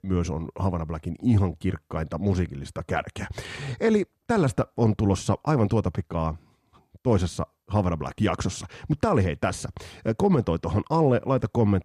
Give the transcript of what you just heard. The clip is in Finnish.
myös on Havana Blackin ihan kirkkainta musiikillista kärkeä. Eli tällaista on tulossa aivan tuota pikaa toisessa Havana Black-jaksossa. Mutta tää oli hei tässä. Eh, kommentoi tuohon alle, laita